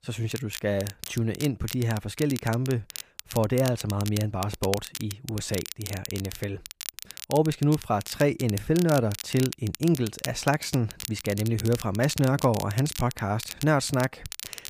så synes jeg, at du skal tune ind på de her forskellige kampe. For det er altså meget mere end bare sport i USA, det her NFL. Og vi skal nu fra tre NFL-nørder til en enkelt af slagsen. Vi skal nemlig høre fra Mads Nørgaard og hans podcast Nørdsnak.